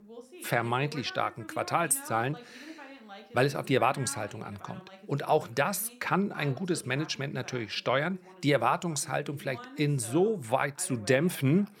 vermeintlich starken quartalszahlen weil es auf die erwartungshaltung ankommt und auch das kann ein gutes management natürlich steuern die erwartungshaltung vielleicht insoweit zu dämpfen